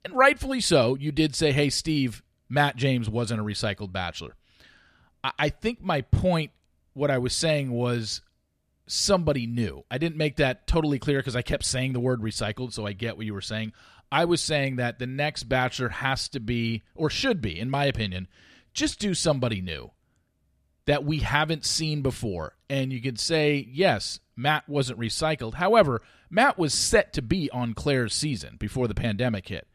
and rightfully so. You did say, hey, Steve, Matt James wasn't a recycled bachelor. I, I think my point, what I was saying was somebody new. I didn't make that totally clear because I kept saying the word recycled. So I get what you were saying. I was saying that the next bachelor has to be, or should be, in my opinion, just do somebody new that we haven't seen before. And you could say, yes, Matt wasn't recycled. However, Matt was set to be on Claire's season before the pandemic hit.